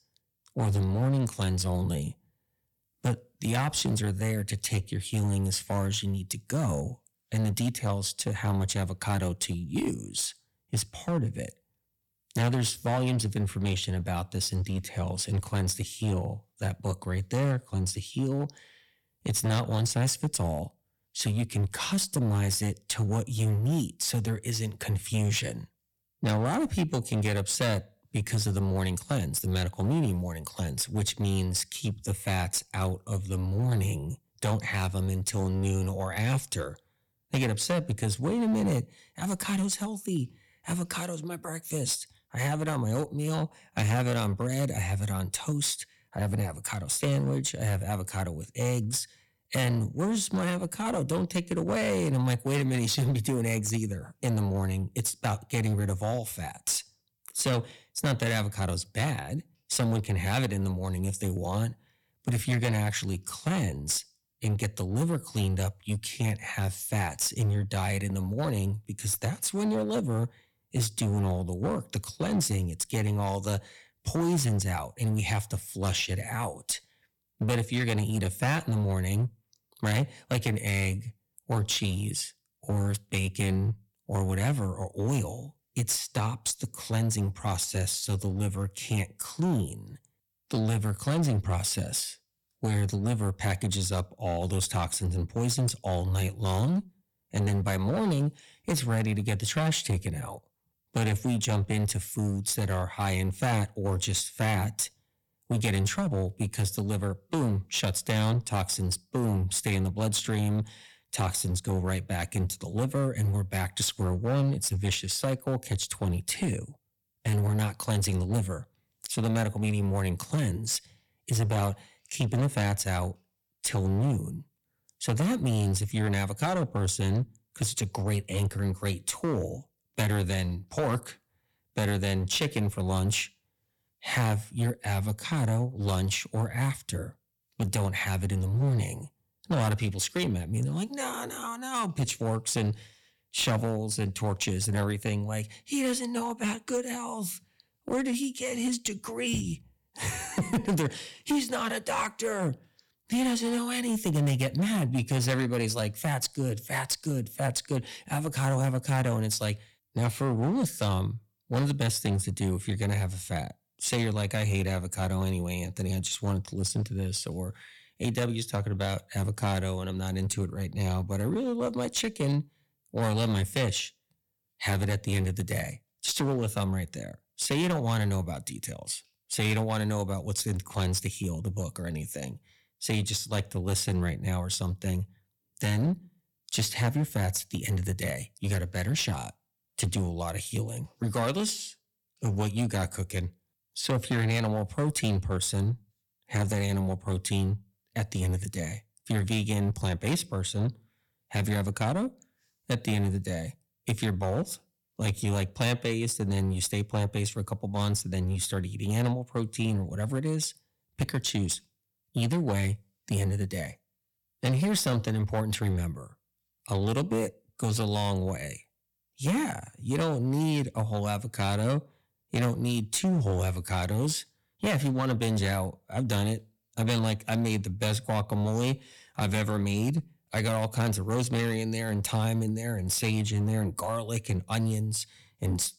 or the morning cleanse only. But the options are there to take your healing as far as you need to go. And the details to how much avocado to use is part of it. Now, there's volumes of information about this and details in Cleanse the Heal, that book right there, Cleanse the Heal. It's not one size fits all. So you can customize it to what you need so there isn't confusion. Now, a lot of people can get upset. Because of the morning cleanse, the medical medium morning cleanse, which means keep the fats out of the morning. Don't have them until noon or after. They get upset because, wait a minute, avocado's healthy. Avocado's my breakfast. I have it on my oatmeal. I have it on bread. I have it on toast. I have an avocado sandwich. I have avocado with eggs. And where's my avocado? Don't take it away. And I'm like, wait a minute, you shouldn't be doing eggs either in the morning. It's about getting rid of all fats. So, it's not that avocado is bad. Someone can have it in the morning if they want. But if you're going to actually cleanse and get the liver cleaned up, you can't have fats in your diet in the morning because that's when your liver is doing all the work, the cleansing. It's getting all the poisons out and we have to flush it out. But if you're going to eat a fat in the morning, right, like an egg or cheese or bacon or whatever, or oil, it stops the cleansing process so the liver can't clean the liver cleansing process, where the liver packages up all those toxins and poisons all night long. And then by morning, it's ready to get the trash taken out. But if we jump into foods that are high in fat or just fat, we get in trouble because the liver, boom, shuts down. Toxins, boom, stay in the bloodstream. Toxins go right back into the liver and we're back to square one. It's a vicious cycle, catch 22, and we're not cleansing the liver. So, the medical medium morning cleanse is about keeping the fats out till noon. So, that means if you're an avocado person, because it's a great anchor and great tool, better than pork, better than chicken for lunch, have your avocado lunch or after, but don't have it in the morning. And a lot of people scream at me and they're like, no, no, no, pitchforks and shovels and torches and everything. Like, he doesn't know about good health. Where did he get his degree? He's not a doctor. He doesn't know anything. And they get mad because everybody's like, fat's good, fat's good, fat's good. Avocado, avocado. And it's like, now for a rule of thumb, one of the best things to do if you're gonna have a fat, say you're like, I hate avocado anyway, Anthony. I just wanted to listen to this, or AW is talking about avocado and I'm not into it right now, but I really love my chicken or I love my fish. Have it at the end of the day. Just to roll a rule of thumb right there. Say you don't want to know about details. Say you don't want to know about what's in cleanse to heal the book or anything. Say you just like to listen right now or something. Then just have your fats at the end of the day. You got a better shot to do a lot of healing, regardless of what you got cooking. So if you're an animal protein person, have that animal protein. At the end of the day, if you're a vegan, plant based person, have your avocado at the end of the day. If you're both, like you like plant based and then you stay plant based for a couple months and then you start eating animal protein or whatever it is, pick or choose. Either way, the end of the day. And here's something important to remember a little bit goes a long way. Yeah, you don't need a whole avocado, you don't need two whole avocados. Yeah, if you wanna binge out, I've done it. I've been like, I made the best guacamole I've ever made. I got all kinds of rosemary in there and thyme in there and sage in there and garlic and onions and